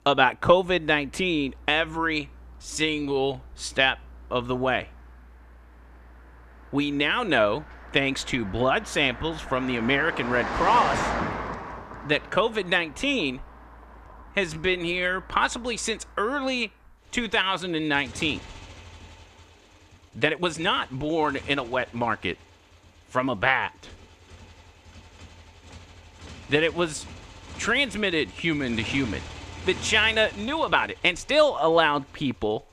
about COVID 19 every single step of the way. We now know, thanks to blood samples from the American Red Cross, that COVID 19 has been here possibly since early 2019. That it was not born in a wet market from a bat. That it was transmitted human to human. That China knew about it and still allowed people